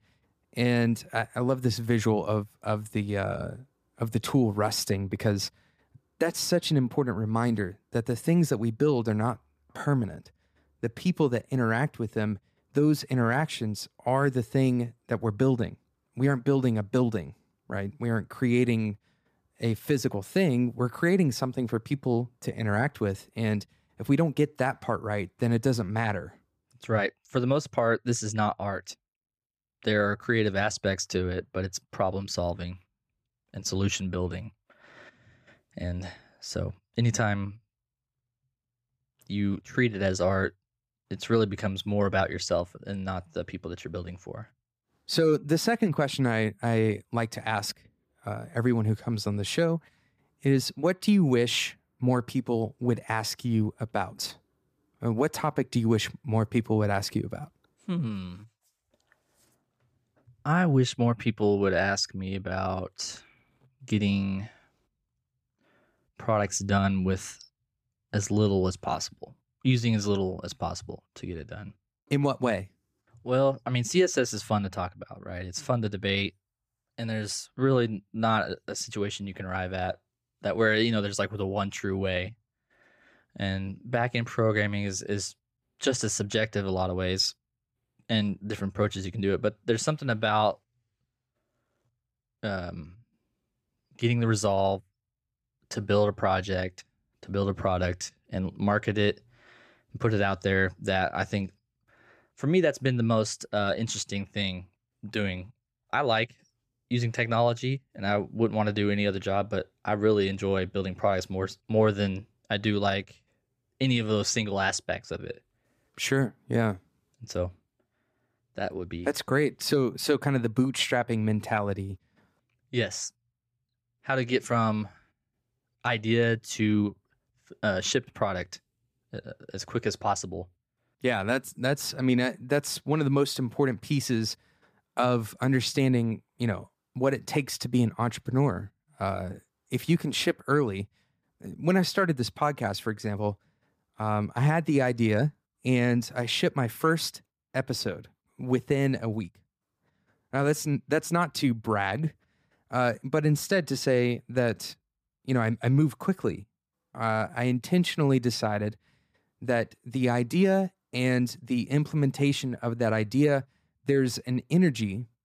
And I, I love this visual of of the uh, of the tool rusting because that's such an important reminder that the things that we build are not permanent. The people that interact with them. Those interactions are the thing that we're building. We aren't building a building, right? We aren't creating a physical thing. We're creating something for people to interact with. And if we don't get that part right, then it doesn't matter. That's right. For the most part, this is not art. There are creative aspects to it, but it's problem solving and solution building. And so anytime you treat it as art, it really becomes more about yourself and not the people that you're building for. So, the second question I, I like to ask uh, everyone who comes on the show is what do you wish more people would ask you about? Or what topic do you wish more people would ask you about? Hmm. I wish more people would ask me about getting products done with as little as possible using as little as possible to get it done in what way well i mean css is fun to talk about right it's fun to debate and there's really not a situation you can arrive at that where you know there's like the one true way and back in programming is, is just as subjective a lot of ways and different approaches you can do it but there's something about um, getting the resolve to build a project to build a product and market it and put it out there that I think, for me, that's been the most uh, interesting thing doing. I like using technology, and I wouldn't want to do any other job. But I really enjoy building products more more than I do like any of those single aspects of it. Sure, yeah. And So that would be that's great. So so kind of the bootstrapping mentality. Yes, how to get from idea to uh, shipped product. As quick as possible. Yeah, that's that's. I mean, that's one of the most important pieces of understanding. You know what it takes to be an entrepreneur. Uh, if you can ship early. When I started this podcast, for example, um, I had the idea and I shipped my first episode within a week. Now that's that's not to brag, uh, but instead to say that you know I, I move quickly. Uh, I intentionally decided. That the idea and the implementation of that idea, there's an energy